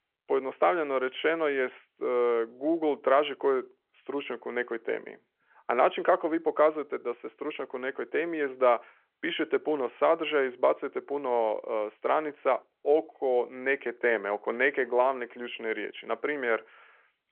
pojednostavljeno rečeno jest e, google traži koji stručnjak u nekoj temi a način kako vi pokazujete da ste stručnjak u nekoj temi jest da pišete puno sadržaja izbacujete puno e, stranica oko neke teme oko neke glavne ključne riječi na primjer